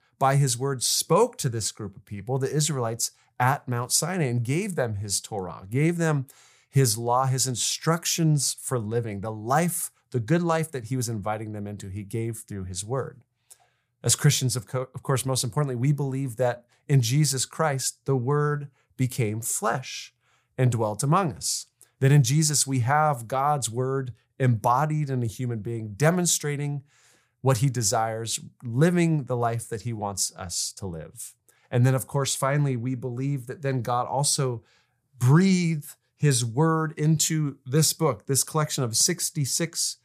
by his word, spoke to this group of people, the Israelites, at Mount Sinai and gave them his Torah, gave them his law, his instructions for living, the life the good life that he was inviting them into he gave through his word as christians of course most importantly we believe that in jesus christ the word became flesh and dwelt among us that in jesus we have god's word embodied in a human being demonstrating what he desires living the life that he wants us to live and then of course finally we believe that then god also breathed his word into this book this collection of 66